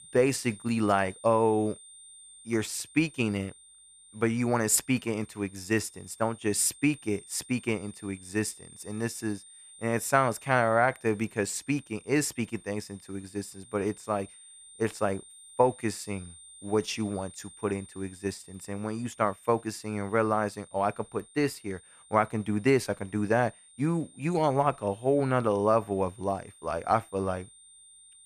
basically like oh you're speaking it but you want to speak it into existence don't just speak it speak it into existence and this is and it sounds counteractive kind of because speaking is speaking things into existence but it's like it's like focusing what you want to put into existence and when you start focusing and realizing, oh, I can put this here or I can do this, I can do that, you you unlock a whole nother level of life. Like I feel like